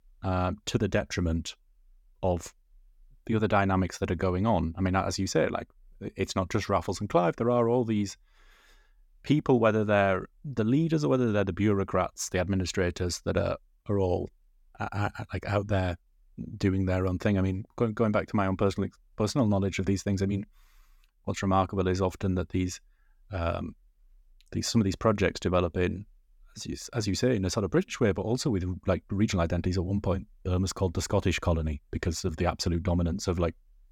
to the detriment of the other dynamics that are going on. I mean, as you say, like it's not just Raffles and Clive; there are all these. People, whether they're the leaders or whether they're the bureaucrats, the administrators that are, are all uh, uh, like out there doing their own thing. I mean, going, going back to my own personal personal knowledge of these things, I mean, what's remarkable is often that these, um, these some of these projects develop in as you, as you say in a sort of British way, but also with like regional identities. At one point, it was called the Scottish colony because of the absolute dominance of like